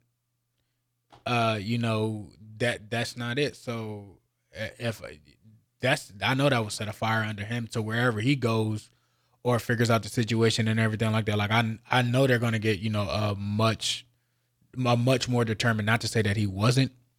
uh, you know, that that's not it. So, if I, that's I know that will set a fire under him to so wherever he goes, or figures out the situation and everything like that. Like I I know they're gonna get you know a uh, much, much more determined. Not to say that he wasn't,